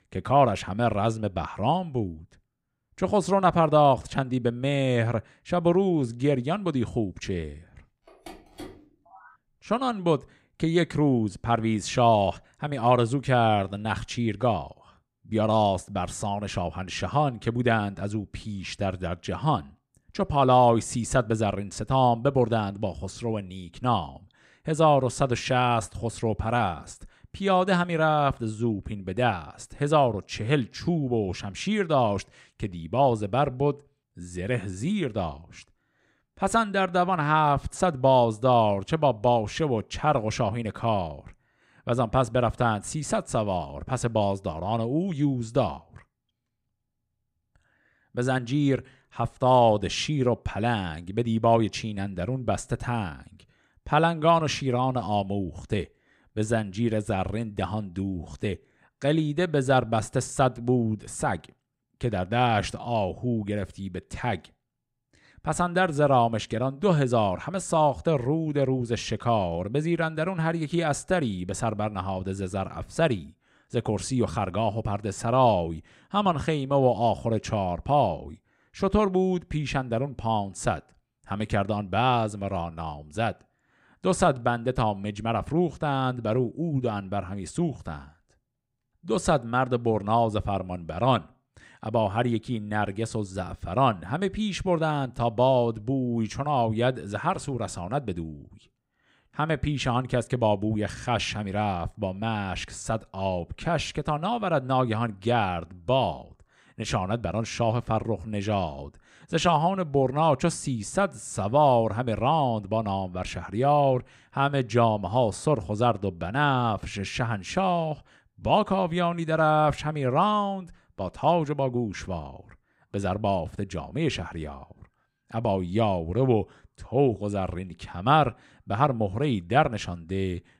که کارش همه رزم بهرام بود چو خسرو نپرداخت چندی به مهر شب و روز گریان بودی خوب چه شنان بود که یک روز پرویز شاه همی آرزو کرد نخچیرگاه بیا راست بر شاهنشهان که بودند از او پیش در در جهان چو پالای سی ست به زرین ستام ببردند با خسرو نیکنام نیک نام هزار و صد و خسرو پرست پیاده همی رفت زوپین به دست هزار و چهل چوب و شمشیر داشت که دیباز بر بود زره زیر داشت حسن در دوان هفت صد بازدار چه با باشه و چرق و شاهین کار و از آن پس برفتند سی سوار پس بازداران او یوزدار به زنجیر هفتاد شیر و پلنگ به دیبای اون بسته تنگ پلنگان و شیران آموخته به زنجیر زرین دهان دوخته قلیده به زر بسته صد بود سگ که در دشت آهو گرفتی به تگ پسندر ز رامشگران دو هزار همه ساخته رود روز شکار به هر یکی استری به سر برنهاد ز زر افسری ز کرسی و خرگاه و پرده سرای همان خیمه و آخر چارپای شطور بود پیش اندرون پان همه کردان بزم را نامزد زد دو بنده تا مجمع رفروختند برو اود و انبر همی سوختند دو مرد برناز فرمان بران با هر یکی نرگس و زعفران همه پیش بردن تا باد بوی چون آید زهر سو رساند بدوی همه پیش آن کس که با بوی خش همی رفت با مشک صد آب کش که تا ناورد ناگهان گرد باد نشاند بران شاه فرخ نژاد ز شاهان برنا چو سیصد سوار همه راند با نام ور شهریار همه جامه ها سرخ و زرد و بنفش شهنشاه با کاویانی درفش همی راند با تاج و با گوشوار به بافت جامعه شهریار ابا یاوره و توق و زرین کمر به هر مهره در نشانده